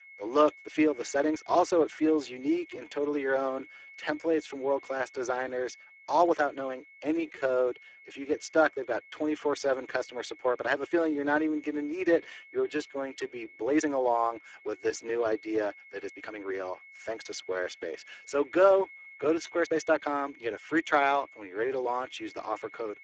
the look, the feel, the settings. Also, it feels unique and totally your own. Templates from world class designers. All without knowing any code. If you get stuck, they've got 24 7 customer support, but I have a feeling you're not even going to need it. You're just going to be blazing along with this new idea that is becoming real thanks to Squarespace. So go, go to squarespace.com, get a free trial. And when you're ready to launch, use the offer code